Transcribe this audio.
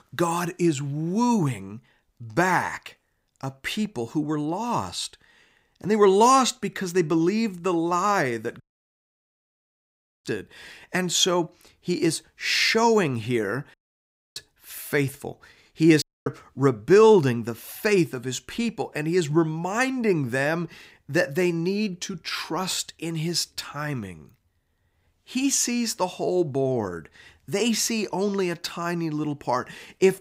God is wooing back a people who were lost. And they were lost because they believed the lie that trusted. And so he is showing here faithful. He is here rebuilding the faith of his people and he is reminding them that they need to trust in his timing. He sees the whole board, they see only a tiny little part. If